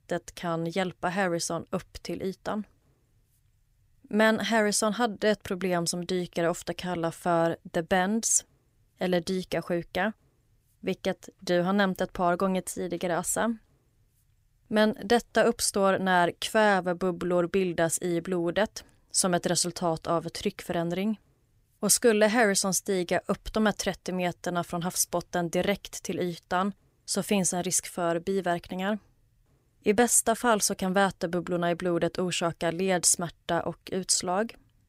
kan hjälpa Harrison upp till ytan. Men Harrison hade ett problem som dykare ofta kallar för the bends, eller dyka sjuka, vilket du har nämnt ett par gånger tidigare, Assa. Alltså. Men detta uppstår när kvävebubblor bildas i blodet som ett resultat av tryckförändring. Och skulle Harrison stiga upp de här 30 meterna från havsbotten direkt till ytan så finns en risk för biverkningar. I bästa fall så kan vätebubblorna i blodet orsaka ledsmärta och utslag.